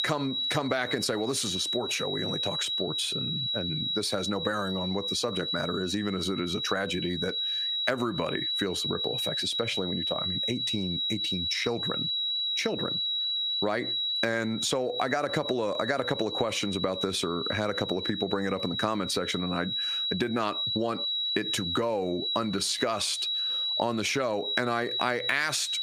come come back and say well this is a sports show we only talk sports and and this has no bearing on what the subject matter is even as it is a tragedy that everybody feels the ripple effects especially when you talk i mean 18 18 children children right and so I got a couple of I got a couple of questions about this or had a couple of people bring it up in the comment section and I I did not want it to go undiscussed on the show and I I asked